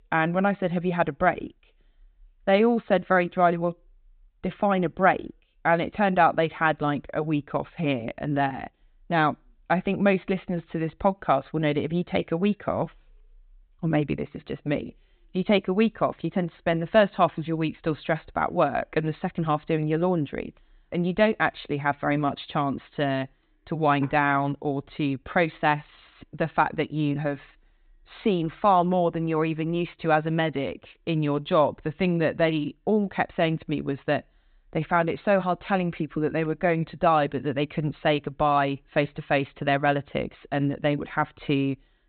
And when I said, Have you had a break? They all said very dryly, Well, define a break. And it turned out they'd had like a week off here and there. Now, I think most listeners to this podcast will know that if you take a week off, or maybe this is just me, if you take a week off, you tend to spend the first half of your week still stressed about work and the second half doing your laundry. And you don't actually have very much chance to to wind down or to process the fact that you have seen far more than you're even used to as a medic in your job the thing that they all kept saying to me was that they found it so hard telling people that they were going to die but that they couldn't say goodbye face to face to their relatives and that they would have to